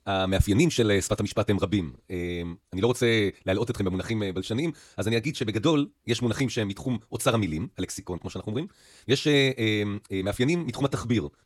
המאפיינים של שפת המשפט הם רבים. אני לא רוצה להלאות אתכם במונחים בלשניים, אז אני אגיד שבגדול יש מונחים שהם מתחום אוצר המילים, הלקסיקון, כמו שאנחנו אומרים. יש uh, uh, uh, מאפיינים מתחום התחביר,